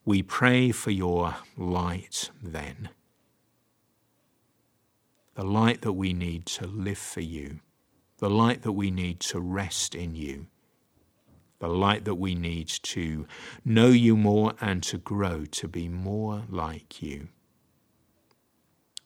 we pray for your light then. The light that we need to live for you, the light that we need to rest in you, the light that we need to know you more and to grow to be more like you.